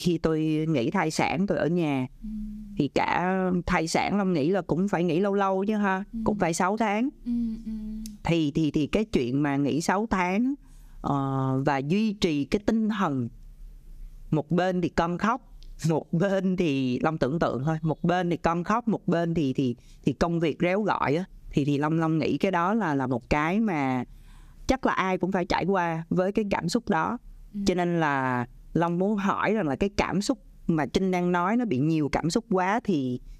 khi tôi nghỉ thai sản tôi ở nhà thì cả thai sản long nghĩ là cũng phải nghỉ lâu lâu chứ ha cũng phải 6 tháng. Thì, thì thì cái chuyện mà nghỉ 6 tháng uh, và duy trì cái tinh thần một bên thì con khóc một bên thì long tưởng tượng thôi một bên thì con khóc một bên thì thì thì công việc réo gọi đó. thì thì long long nghĩ cái đó là là một cái mà chắc là ai cũng phải trải qua với cái cảm xúc đó cho nên là Long muốn hỏi rằng là cái cảm xúc mà Trinh đang nói nó bị nhiều cảm xúc quá thì